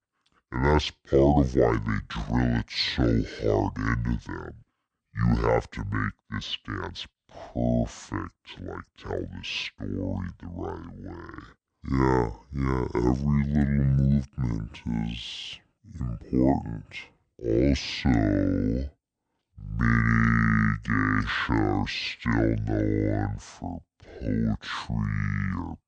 And that's part of why they drill it so hard into them. You have to make this dance perfect to like tell this story the right way. Yeah. Yeah. Every little movement is important. Also, many geisha are still known for poetry or